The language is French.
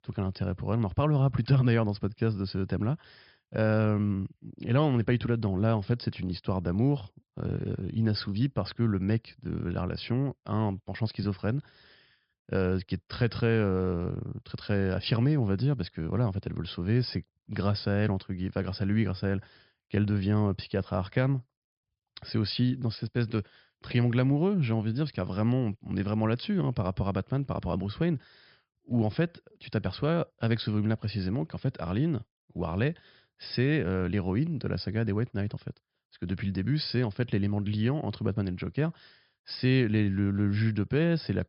aucun intérêt pour elle, on en reparlera plus tard d'ailleurs dans ce podcast de ce thème là euh, et là, on n'est pas du tout là-dedans. Là, en fait, c'est une histoire d'amour euh, inassouvie parce que le mec de la relation a un penchant schizophrène, euh, qui est très, très, euh, très, très affirmé, on va dire, parce que voilà, en fait, elle veut le sauver. C'est grâce à elle, entre guillemets, enfin, grâce à lui, grâce à elle, qu'elle devient psychiatre à Arkham. C'est aussi dans cette espèce de triangle amoureux, j'ai envie de dire, parce qu'on vraiment... est vraiment là-dessus, hein, par rapport à Batman, par rapport à Bruce Wayne, où en fait, tu t'aperçois, avec ce volume-là précisément, qu'en fait, Arlene, ou Harley, c'est euh, l'héroïne de la saga des White Knight en fait parce que depuis le début c'est en fait l'élément de liant entre Batman et le Joker c'est les, le, le juge de paix c'est la